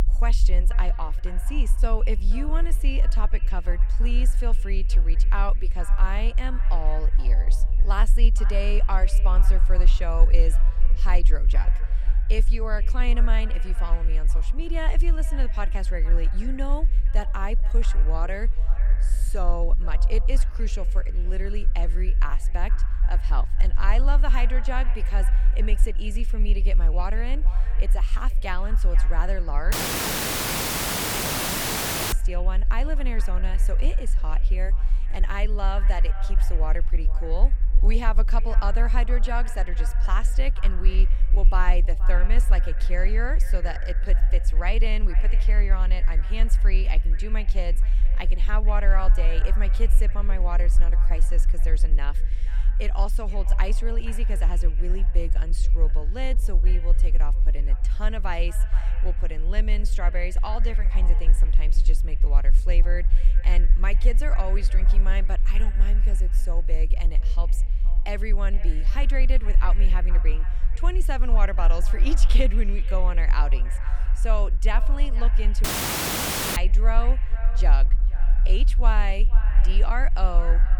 questions i often see so if you want to see a topic covered please feel free to reach out because i am all ears lastly today our sponsor for the show is hydrojug if you are a client of mine if you follow me on social media if you listen to the podcast regularly you know that i push water so much. It is crucial for literally every aspect of health. And I love the Hydro Jug because it makes it easy for me to get my water in. It's a half gallon, so it's rather large. stainless steel one. I live in Arizona, so it is hot here. And I love that it keeps the water pretty cool. We have a couple other hydro jugs that are just plastic, and we will buy the thermos like a carrier so that it fits right in. We put the carrier on it. I'm hands free. I can do my kids. I can have water all day. If my kids sip on my water, it's not a crisis because there's enough. It also holds ice really easy because it has a really big unscrewable lid. So we will take it off, put in a ton of ice. We'll put in lemons, strawberries, all different kinds of things sometimes to just make the water flavored. And my kids are always drinking mine, but I don't mind because it's so big and it helps everyone be hydrated without me having to bring 27 water bottles for each kid when we go on our outings. So, definitely look into Hydro Jug. H Y D R O